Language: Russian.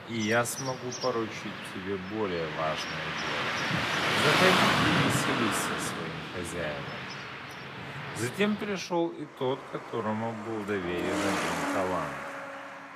и я смогу поручить тебе более важное дело. Заходи и веселись со своим хозяином». Затем пришел и тот, которому был доверен один талант.